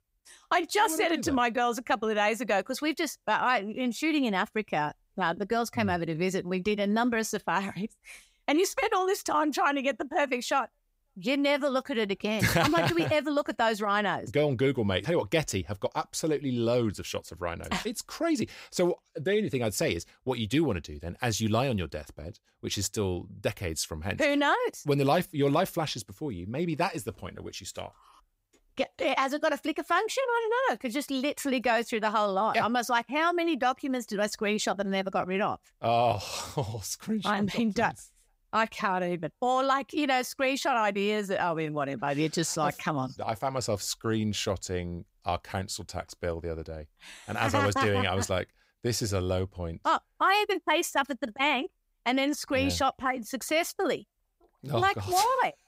I just Why said I do it that? to my girls a couple of days ago because we've just, uh, I, in shooting in Africa, uh, the girls came mm. over to visit and we did a number of safaris. And you spend all this time trying to get the perfect shot. You never look at it again. I'm like, do we ever look at those rhinos? Go on Google, mate. Tell you what, Getty have got absolutely loads of shots of rhinos. It's crazy. So, the only thing I'd say is what you do want to do then, as you lie on your deathbed, which is still decades from hence. Who knows? When the life, your life flashes before you, maybe that is the point at which you start. Has it got a flicker function? I don't know. It could just literally go through the whole lot. I'm yeah. just like, how many documents did I screenshot that I never got rid of? Oh, oh screenshot I documents. mean, done. I can't even. Or like, you know, screenshot ideas I've been mean, wanting by. It's just like, I, come on. I found myself screenshotting our council tax bill the other day. And as I was doing it, I was like, this is a low point. Oh, I even paid stuff at the bank and then screenshot yeah. paid successfully. Oh, like God. why?